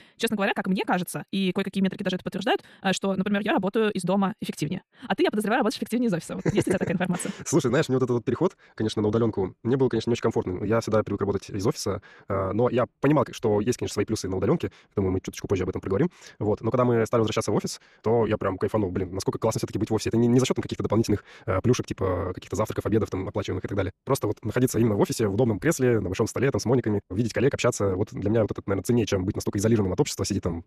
Честно говоря, как мне кажется, и кое-какие метрики даже это подтверждают, что, например, я работаю из дома эффективнее, а ты, я подозреваю, работаешь эффективнее из офиса. Вот есть у тебя такая информация? Слушай, знаешь, мне вот этот переход, конечно, на удаленку. Мне было, конечно, не очень комфортно. Я всегда привык работать из офиса, но я понимал, что есть, конечно, свои плюсы на удаленке. Думаю, мы чуточку позже об этом проговорим. Вот. Но когда мы стали возвращаться в офис, то я прям кайфанул. Блин, насколько классно все-таки быть в офисе. Это не, не за счет там, каких-то дополнительных э, плюшек, типа каких-то завтраков, обедов, там оплачиваемых и так далее просто вот находиться именно в офисе, в удобном кресле, на большом столе, там, с Мониками, видеть коллег, общаться. Вот для меня вот это, наверное, ценнее, чем быть настолько изолированным от общества, сидеть там